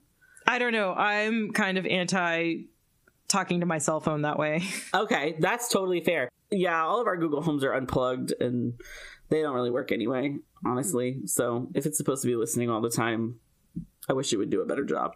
I don't know. I'm kind of anti talking to my cell phone that way. Okay. That's totally fair. Yeah. All of our Google Homes are unplugged and they don't really work anyway, honestly. Mm-hmm. So if it's supposed to be listening all the time, I wish it would do a better job.